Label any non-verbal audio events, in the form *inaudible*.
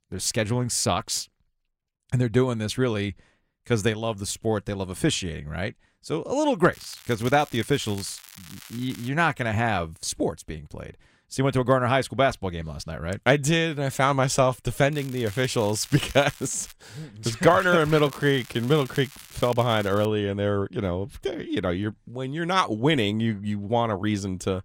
their scheduling sucks, and they're doing this really because they love the sport, they love officiating, right? So, a little grace because without the officials, y- you're not going to have sports being played. So you went to a Garner high school basketball game last night, right? I did, and I found myself defending the officials because just *laughs* Garner and Middle Creek, and Middle Creek fell behind early, and they're, you know, you know, you're when you're not winning, you you want a reason to